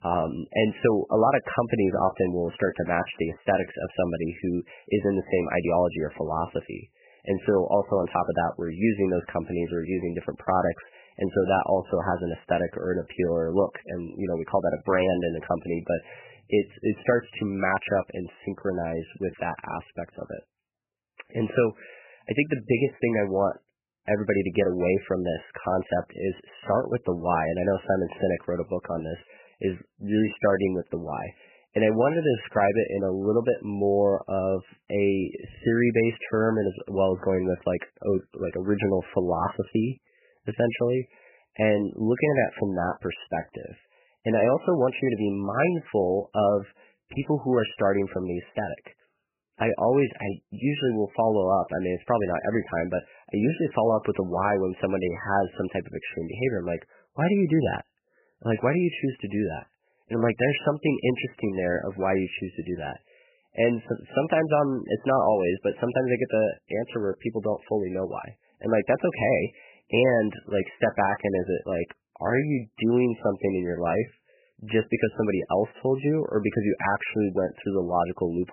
and so a lot of companies often will start to match the aesthetics of somebody who is in the same ideology or philosophy. And so also on top of that, we're using those companies, we're using different products. And so that also has an aesthetic or an appeal or look. And you know, we call that a brand and a company, but it's, it starts to match up and synchronize with that aspect of it. And so I think the biggest thing I want everybody to get away from this concept is start with the why. And I know Simon Sinek wrote a book on this, is really starting with the why and i wanted to describe it in a little bit more of a theory-based term as well as going with like, like original philosophy essentially and looking at it from that perspective and i also want you to be mindful of people who are starting from the aesthetic i always i usually will follow up i mean it's probably not every time but i usually follow up with a why when somebody has some type of extreme behavior i'm like why do you do that like why do you choose to do that and i'm like there's something interesting there of why you choose to do that and so sometimes on it's not always but sometimes i get the answer where people don't fully know why and like that's okay and like step back and is it like are you doing something in your life just because somebody else told you or because you actually went through the logical